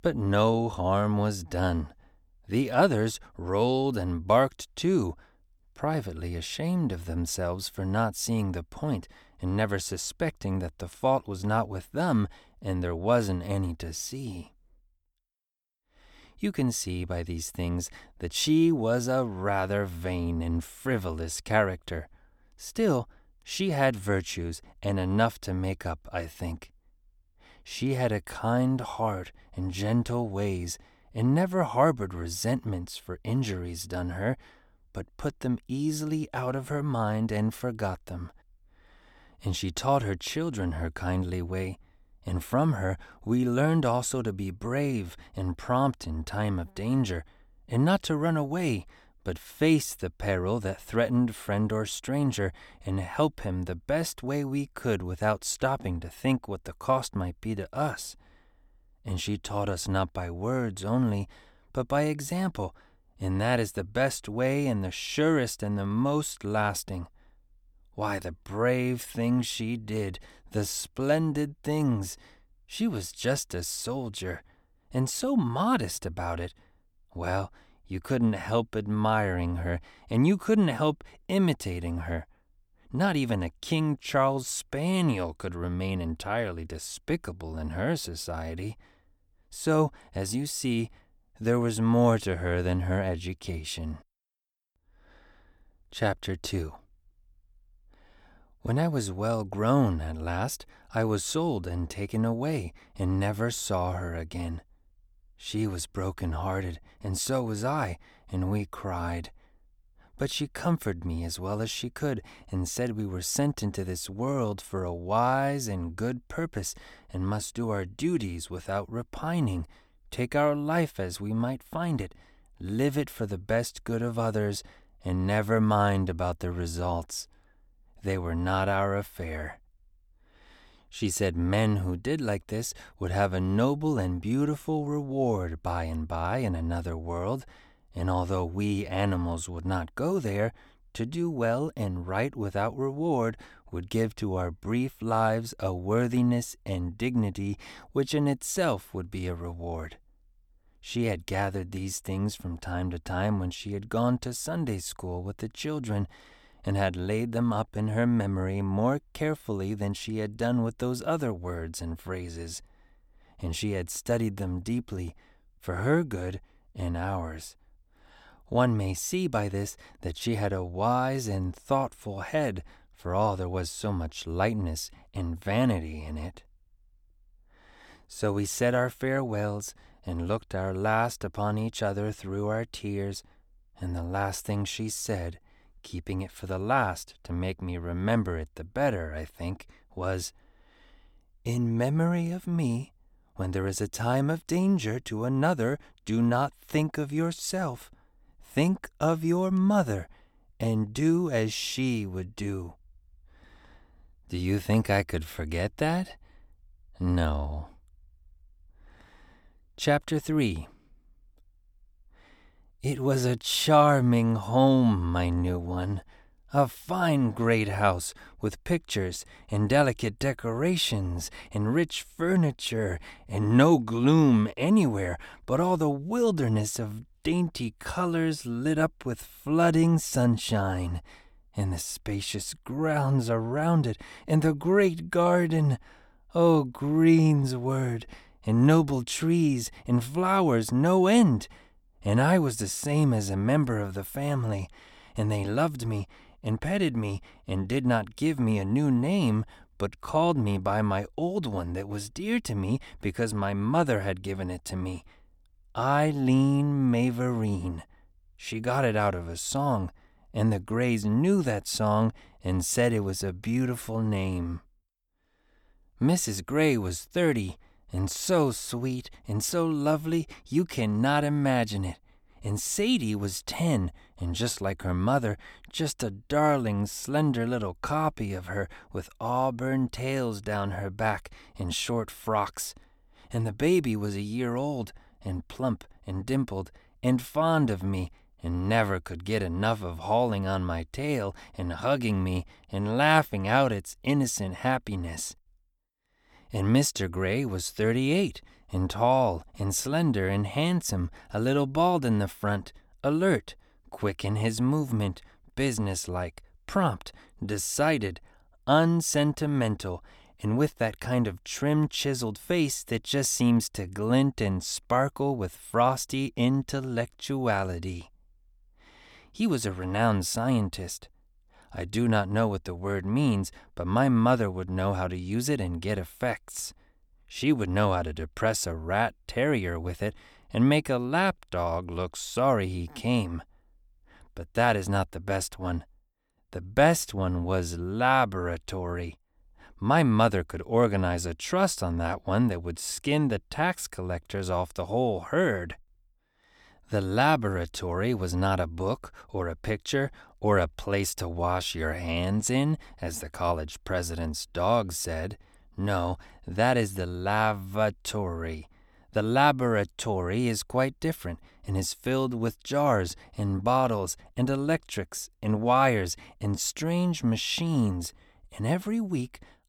But no harm was done. The others rolled and barked too, privately ashamed of themselves for not seeing the point and never suspecting that the fault was not with them and there wasn't any to see. You can see by these things that she was a rather vain and frivolous character. Still, she had virtues and enough to make up, I think. She had a kind heart and gentle ways. And never harbored resentments for injuries done her, but put them easily out of her mind and forgot them. And she taught her children her kindly way, and from her we learned also to be brave and prompt in time of danger, and not to run away, but face the peril that threatened friend or stranger, and help him the best way we could without stopping to think what the cost might be to us. And she taught us not by words only, but by example, and that is the best way and the surest and the most lasting. Why, the brave things she did, the splendid things! She was just a soldier, and so modest about it! Well, you couldn't help admiring her, and you couldn't help imitating her. Not even a King Charles spaniel could remain entirely despicable in her society. So, as you see, there was more to her than her education. Chapter two When I was well grown at last, I was sold and taken away, and never saw her again. She was broken hearted, and so was I, and we cried. But she comforted me as well as she could, and said we were sent into this world for a wise and good purpose, and must do our duties without repining, take our life as we might find it, live it for the best good of others, and never mind about the results. They were not our affair. She said men who did like this would have a noble and beautiful reward by and by in another world. And although we animals would not go there, to do well and right without reward would give to our brief lives a worthiness and dignity which in itself would be a reward. She had gathered these things from time to time when she had gone to Sunday school with the children, and had laid them up in her memory more carefully than she had done with those other words and phrases, and she had studied them deeply for her good and ours. One may see by this that she had a wise and thoughtful head, for all oh, there was so much lightness and vanity in it. So we said our farewells, and looked our last upon each other through our tears, and the last thing she said, keeping it for the last to make me remember it the better, I think, was In memory of me, when there is a time of danger to another, do not think of yourself. Think of your mother, and do as she would do. Do you think I could forget that? No. Chapter Three It was a charming home, my new one. A fine great house, with pictures, and delicate decorations, and rich furniture, and no gloom anywhere, but all the wilderness of Dainty colours lit up with flooding sunshine, and the spacious grounds around it, and the great garden. Oh greens word, and noble trees and flowers no end. And I was the same as a member of the family, and they loved me and petted me and did not give me a new name, but called me by my old one that was dear to me because my mother had given it to me. Eileen Maverine, she got it out of a song, and the Grays knew that song and said it was a beautiful name. Mrs. Gray was thirty, and so sweet and so lovely you cannot imagine it and Sadie was ten, and just like her mother, just a darling, slender little copy of her with auburn tails down her back and short frocks, and the baby was a year old and plump and dimpled and fond of me and never could get enough of hauling on my tail and hugging me and laughing out its innocent happiness and mr gray was 38 and tall and slender and handsome a little bald in the front alert quick in his movement businesslike prompt decided unsentimental and with that kind of trim, chiseled face that just seems to glint and sparkle with frosty intellectuality. He was a renowned scientist. I do not know what the word means, but my mother would know how to use it and get effects; she would know how to depress a rat terrier with it and make a lap dog look sorry he came. But that is not the best one. The best one was LABORATORY. My mother could organize a trust on that one that would skin the tax collectors off the whole herd. The laboratory was not a book, or a picture, or a place to wash your hands in, as the college president's dog said. No, that is the lavatory. The laboratory is quite different, and is filled with jars, and bottles, and electrics, and wires, and strange machines, and every week,